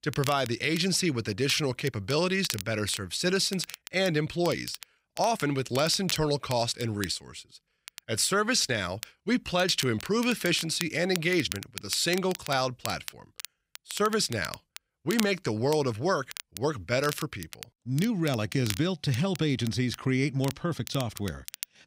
to provide the agency with additional capabilities to better serve citizens and employees, often with less internal cost and resources. At ServiceNow, we pledge to improve efficiency and engagement with a single cloud platform. ServiceNow, we make the world of work work better for people. New Relic is built to help agencies create more perfect software.